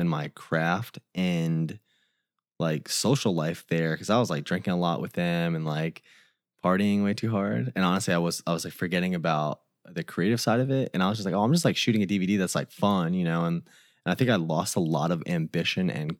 in my craft and like social life there cuz i was like drinking a lot with them and like Partying way too hard and honestly i was i was like forgetting about the creative side of it and i was just like oh i'm just like shooting a dvd that's like fun you know and, and i think i lost a lot of ambition and